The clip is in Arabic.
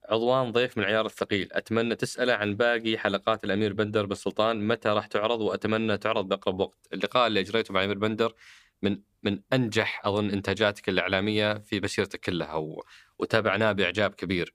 عضوان ضيف من العيار الثقيل اتمنى تساله عن باقي حلقات الامير بندر بالسلطان متى راح تعرض واتمنى تعرض باقرب وقت اللقاء اللي اجريته مع الامير بندر من من انجح اظن انتاجاتك الاعلاميه في بسيرتك كلها هو وتابعناه باعجاب كبير